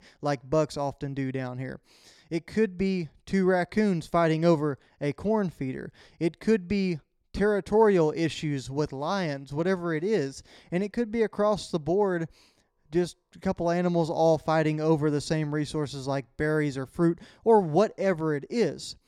like bucks often do down here. It could be two raccoons fighting over a corn feeder. It could be Territorial issues with lions, whatever it is. And it could be across the board just a couple of animals all fighting over the same resources like berries or fruit or whatever it is.